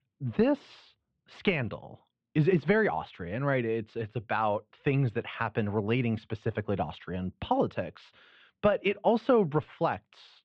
This scandal is it's very Austrian, right it's It's about things that happen relating specifically to Austrian politics. But it also reflects